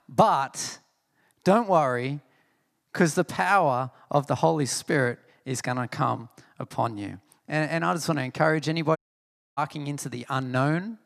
but don't worry because the power of the Holy Spirit is going to come upon you. And, and I just want to encourage anybody embarking into the unknown.